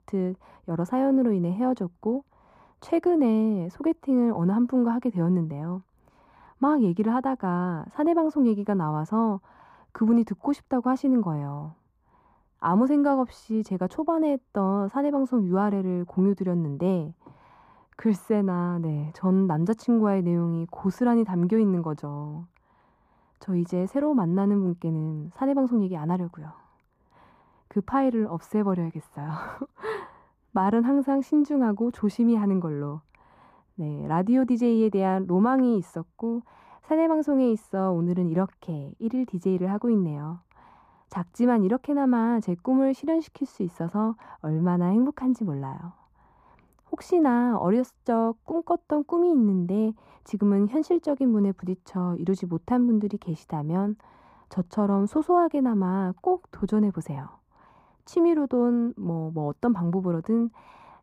여러 사연으로 인해 헤어졌고, 최근에 소개팅을 어느 한 분과 하게 되었는데요. 막 얘기를 하다가 사내방송 얘기가 나와서 그분이 듣고 싶다고 하시는 거예요. 아무 생각 없이 제가 초반에 했던 사내방송 URL을 공유드렸는데, 글쎄나, 네, 전 남자친구와의 내용이 고스란히 담겨 있는 거죠. 저 이제 새로 만나는 분께는 사내방송 얘기 안 하려고요. 그 파일을 없애버려야겠어요. 말은 항상 신중하고 조심히 하는 걸로. 네, 라디오 DJ에 대한 로망이 있었고, 사내방송에 있어 오늘은 이렇게 일일 DJ를 하고 있네요. 작지만 이렇게나마 제 꿈을 실현시킬 수 있어서 얼마나 행복한지 몰라요. 혹시나 어렸을 적 꿈꿨던 꿈이 있는데, 지금은 현실적인 문에 부딪혀 이루지 못한 분들이 계시다면, 저처럼 소소하게나마 꼭 도전해보세요. 취미로든, 뭐, 뭐 어떤 방법으로든,